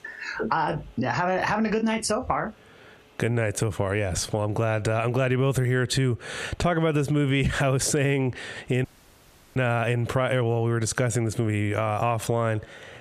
have a, having a good night so far. Good night so far. Yes. Well, I'm glad uh, I'm glad you both are here to talk about this movie. I was saying in uh in prior while well, we were discussing this movie uh, offline,